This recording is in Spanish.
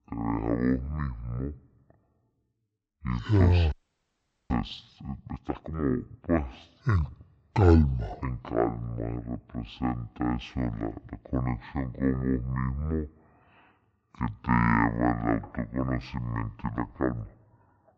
te ves a vos mismo, y yeah. entonces estás como, pues. En calma. En calma, representa eso, la, la conexión con vos mismo que te lleva el autoconocimiento y la calma.